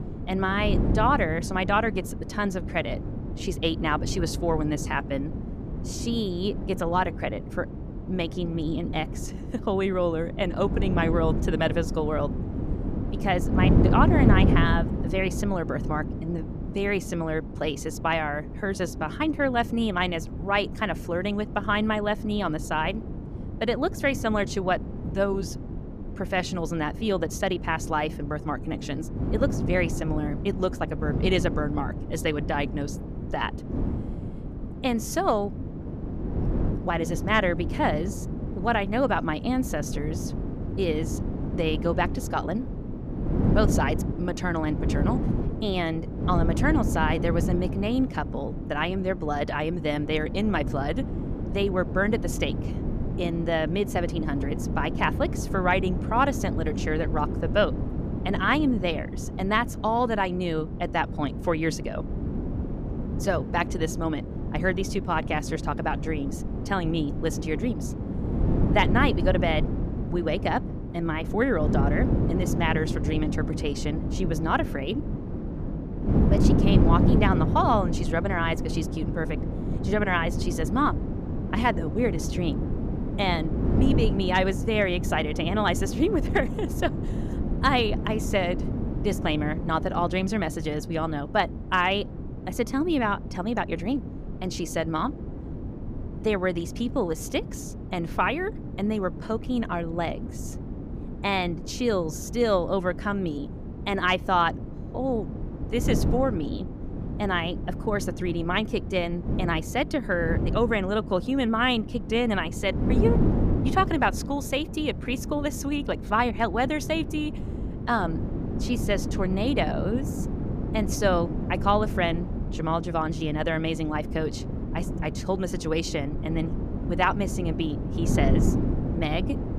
and my daughter. So, my daughter gets tons of credit. She's eight now, but she was four when this happened. She gets a lot of credit for making me an ex holy roller and opening my world to the metaphysical world because my daughter and I have a very similar birthmark in the very similar place. It's by our hers is behind her left knee, mine is right, kind of flirting with behind my left knee on the side. But it looks very similar to what those professionals in that field that study past life and birthmark connections, it looks very similar. It looks like a burn, it is a burn mark as they would diagnose that. And so, why does this matter? Because what I know about my ancestors is they go back to Scotland, both sides, maternal and paternal. And on the maternal side, there was a McNane couple that I am their blood, I am them, they are in my blood. They were burned at the stake in the mid 1700s by Catholics for writing Protestant literature that rocked the boat. And I am theirs. And that's all that I knew at that point, four years ago. So back to this moment, I heard these two podcasters talk about dreams, telling me, listen to your dreams. That night, we go to bed, we wake up, and my four year old daughter, and this matters for dream interpretation, she was not afraid. But she came walking down the hall and she's rubbing her eyes because she's cute and perfect. She's rubbing her eyes and she says, Mom, I had the weirdest dream. And me being me, I was very excited to analyze this dream with her. so I I said, disclaimer, not that all dreams are messages, we all know, but I I said, Tell me about tell me about your dream. And she said, Mom, there were these people with sticks and fire, and they were poking our legs. And chills still overcome me. And I thought, oh. This is for me. And I, of course, a 3D mind kicked in and I said to her, the over analytical human mind kicked in and I said, Are you you talking about school safety at preschool this week? Like fire, hell, weather safety? Um, she says, Tornadoes. And so I call a friend, Jamal Javanji, another amazing life coach. I, I told him the situation. And then without missing a beat, he says, Meg,